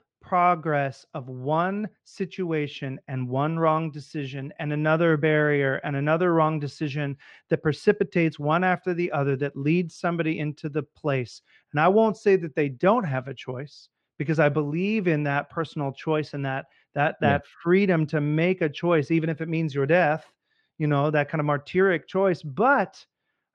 Progress of one situation and one wrong decision and another barrier and another wrong decision that precipitates one after the other that leads somebody into the place. And I won't say that they don't have a choice because I believe in that personal choice and that that, yeah. that freedom to make a choice, even if it means your death, you know, that kind of martyric choice. But